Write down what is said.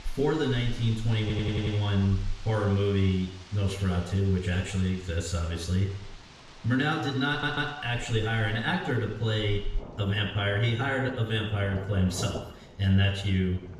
for the 1921 horror movie nosferatu which actually exists obviously murnau did not actually hire an actor to play a vampire he hired a vampire to play himself and that's you